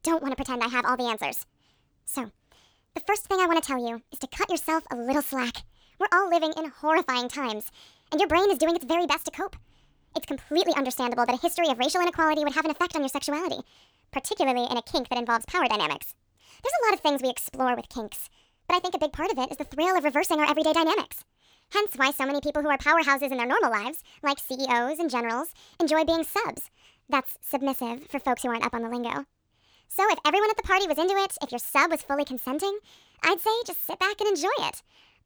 don't want to pretend I have all the answers. So, the first thing I want to tell you is to cut yourself a little slack. We're all living in horrifying times, and your brain is doing its very best to cope. It's completely understandable that a history of racial inequality would have an effect on your sexuality, particularly in a kink that involves power dynamics. There's a lot of things we explore with kinks, but I think a big part of it is the thrill of reversing our everyday dynamics. Hence, why so many people who are powerhouses in their normal lives, like CEOs and generals, enjoy being subs. That's submissive for folks who aren't up on the lingo. So, if everyone at the party was into it, if your sub was fully consenting, I'd say just sit back and enjoy it.